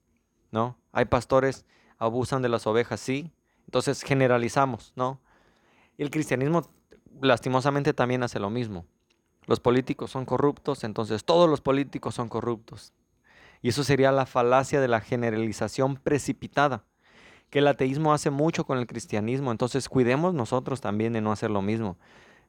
¿no? Hay pastores abusan de las ovejas, sí. Entonces generalizamos, ¿no? El cristianismo, lastimosamente, también hace lo mismo. Los políticos son corruptos, entonces todos los políticos son corruptos. Y eso sería la falacia de la generalización precipitada que el ateísmo hace mucho con el cristianismo. Entonces cuidemos nosotros también de no hacer lo mismo.